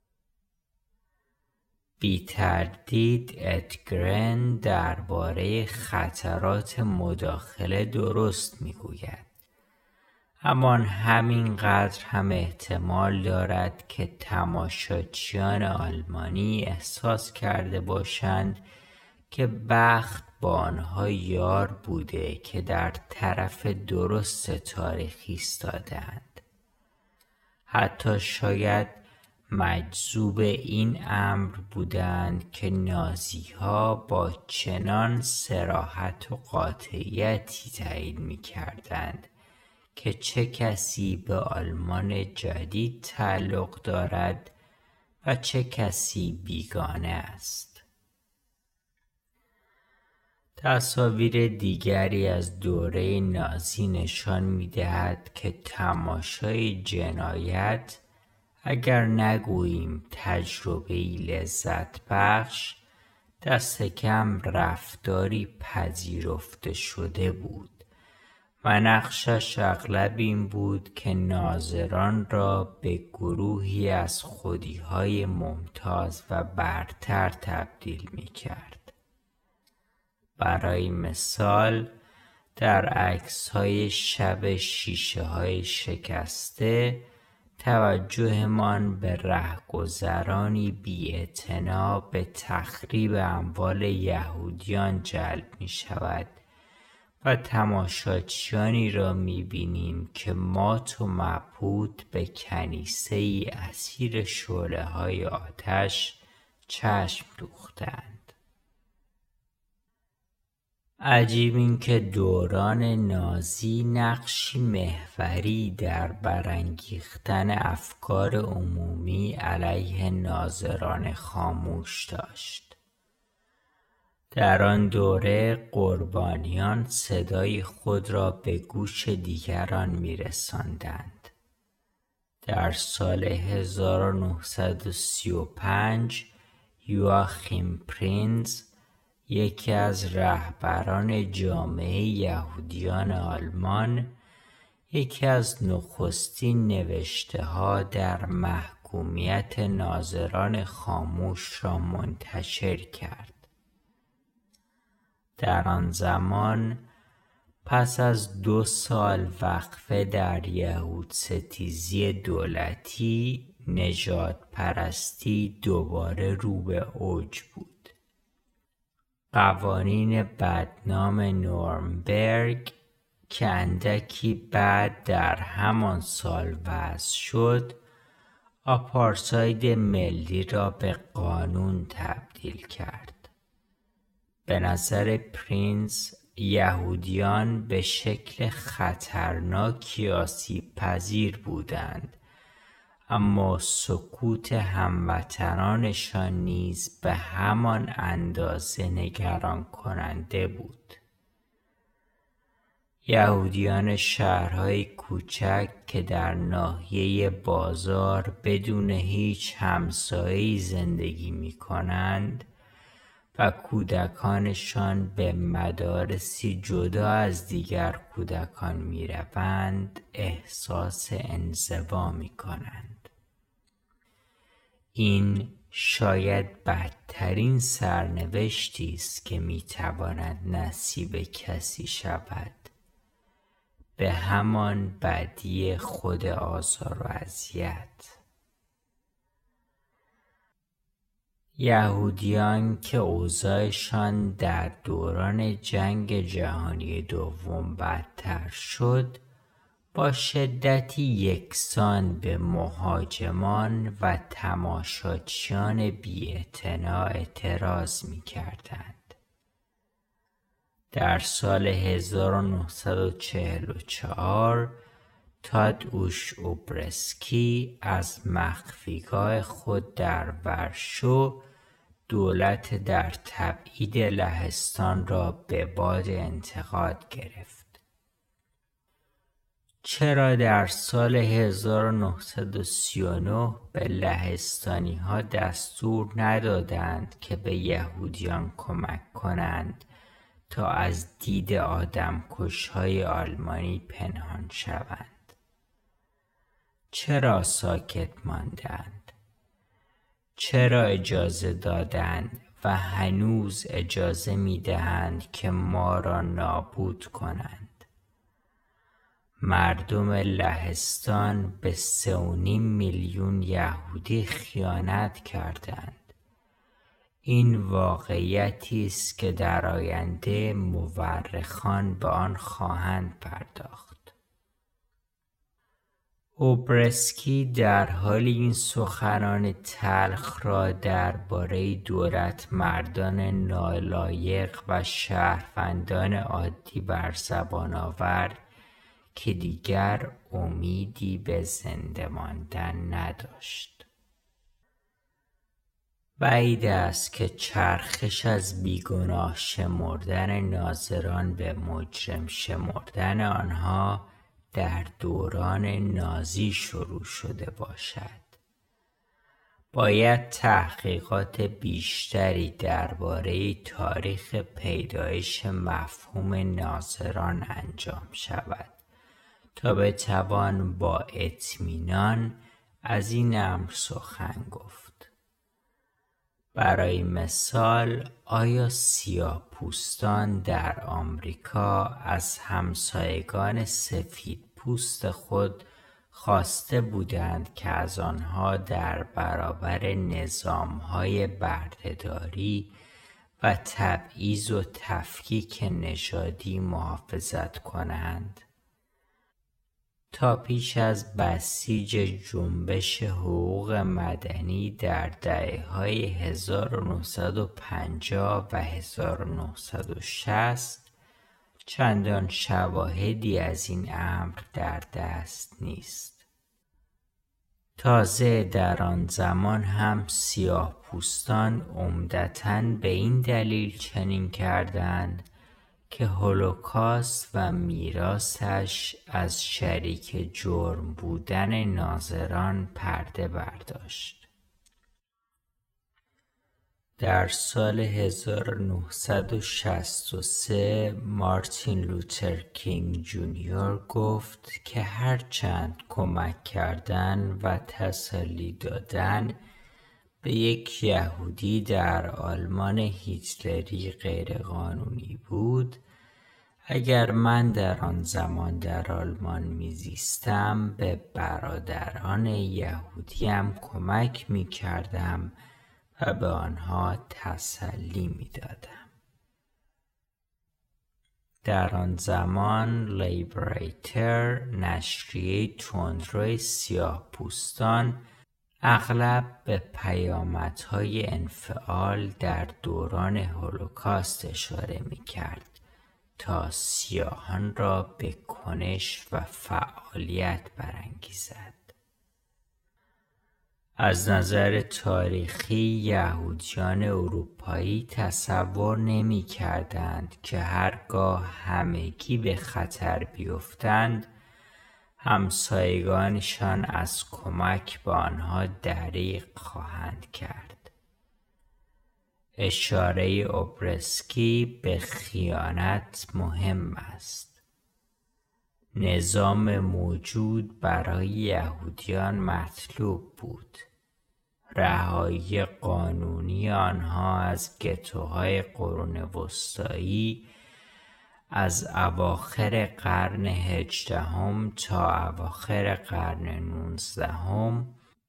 بی تردید ادگرن درباره خطرات مداخله درست میگوید اما همینقدر هم احتمال دارد که تماشاچیان آلمانی احساس کرده باشند که بخت با آنها یار بوده که در طرف درست تاریخی استادند. حتی شاید مجذوب این امر بودند که نازیها با چنان سراحت و قاطعیتی تعیید می کردند که چه کسی به آلمان جدید تعلق دارد و چه کسی بیگانه است تصاویر دیگری از دوره نازی نشان می دهد که تماشای جنایت اگر نگوییم تجربه لذت بخش دست کم رفتاری پذیرفته شده بود و نقشش اغلب این بود که ناظران را به گروهی از خودیهای ممتاز و برتر تبدیل می کرد. برای مثال در عکس شب شیشه های شکسته توجهمان به رهگذرانی بی به تخریب اموال یهودیان جلب می شود و تماشاچیانی را می بینیم که مات و مبهوت به کنیسه اسیر شعله آتش چشم دختند. عجیب این که دوران نازی نقشی محوری در برانگیختن افکار عمومی علیه ناظران خاموش داشت. در آن دوره قربانیان صدای خود را به گوش دیگران می رسندند. در سال 1935 یواخیم پرینز یکی از رهبران جامعه یهودیان آلمان یکی از نخستین نوشته ها در محکومیت ناظران خاموش را منتشر کرد. در آن زمان پس از دو سال وقفه در یهود ستیزی دولتی نجات پرستی دوباره رو به اوج بود. قوانین بدنام نورمبرگ که اندکی بعد در همان سال وضع شد آپارساید ملی را به قانون تبدیل کرد به نظر پرینس یهودیان به شکل خطرناکی آسی پذیر بودند اما سکوت هموطنانشان نیز به همان اندازه نگران کننده بود یهودیان شهرهای کوچک که در ناحیه بازار بدون هیچ همسایه زندگی می کنند و کودکانشان به مدارسی جدا از دیگر کودکان می روند، احساس انزوا می کنند. این شاید بدترین سرنوشتی است که میتواند نصیب کسی شود به همان بدی خود آزار و اذیت یهودیان که اوزایشان در دوران جنگ جهانی دوم بدتر شد با شدتی یکسان به مهاجمان و تماشاچیان بی‌اعتنا اعتراض می‌کردند در سال 1944 تاد اوش اوبرسکی از مخفیگاه خود در ورشو دولت در تبعید لهستان را به باد انتقاد گرفت چرا در سال 1939 به لهستانی ها دستور ندادند که به یهودیان کمک کنند تا از دید آدمکش های آلمانی پنهان شوند چرا ساکت ماندند چرا اجازه دادند و هنوز اجازه می دهند که ما را نابود کنند مردم لهستان به 3 میلیون یهودی خیانت کردند این واقعیتی است که در آینده مورخان به آن خواهند پرداخت اوبرسکی در حالی این سخنان تلخ را درباره دولت مردان نالایق و شهروندان عادی بر زبان که دیگر امیدی به زنده ماندن نداشت. بعید است که چرخش از بیگناه شمردن ناظران به مجرم شمردن آنها در دوران نازی شروع شده باشد. باید تحقیقات بیشتری درباره تاریخ پیدایش مفهوم ناظران انجام شود تا بتوان با اطمینان از این امر سخن گفت. برای مثال آیا سیاپوستان در آمریکا از همسایگان سفید پوست خود خواسته بودند که از آنها در برابر نظامهای بردهداری و تبعیض و تفکیک نژادی محافظت کنند؟ تا پیش از بسیج جنبش حقوق مدنی در دعیه 1950 و 1960 چندان شواهدی از این امر در دست نیست. تازه در آن زمان هم سیاه پوستان به این دلیل چنین کردند که هولوکاست و میراسش از شریک جرم بودن ناظران پرده برداشت. در سال 1963 مارتین لوتر کینگ جونیور گفت که هرچند کمک کردن و تسلی دادن به یک یهودی در آلمان هیتلری غیرقانونی بود، اگر من در آن زمان در آلمان میزیستم به برادران یهودی هم کمک میکردم و به آنها تسلی میدادم. در آن زمان لیبریتر نشریه تندروی سیاه پوستان اغلب به پیامدهای انفعال در دوران هولوکاست اشاره میکرد تا سیاهان را به کنش و فعالیت برانگیزد. از نظر تاریخی یهودیان اروپایی تصور نمی کردند که هرگاه همگی به خطر بیفتند همسایگانشان از کمک به آنها دریق خواهند کرد. اشاره اوبرسکی به خیانت مهم است. نظام موجود برای یهودیان مطلوب بود. رهایی قانونی آنها از گتوهای قرون وسطایی از اواخر قرن هجدهم تا اواخر قرن نوزدهم